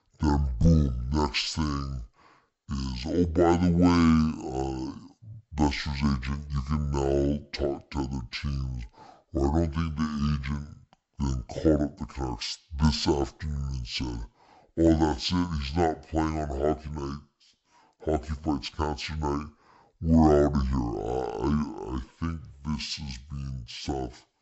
Then boom, next thing, is oh by the way, uh besters agent, you can now talk to other teams. Or I don't think the agent then called up the Canucks this afternoon and said, Oh, that's it, he's not playing on hockey night, hockey fights cancer night. We're out of here. I-, I-, I think this has been stuff